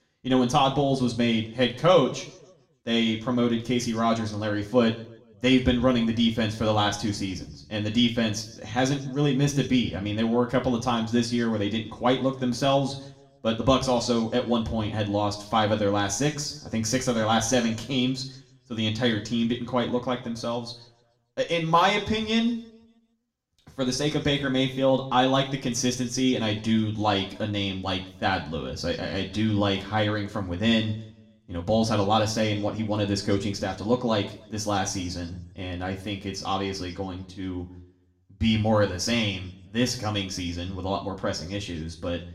you know, when todd bowles was made head coach, they promoted casey rogers and larry foote. they've been running the defense for the last two seasons. and the defense hasn't really missed a beat. i mean, there were a couple of times this year where they didn't quite look themselves. but the bucks also at one point had lost five of their last six. i think six of their last seven games. so the entire team didn't quite look like themselves. in my opinion. For the sake of Baker Mayfield, I like the consistency, and I do like a name like Thad Lewis. I I, I do like hiring from within. You know, Bowles had a lot of say in what he wanted this coaching staff to look like this last season, and I think it's obviously going to be more of the same this coming season with a lot more pressing issues. But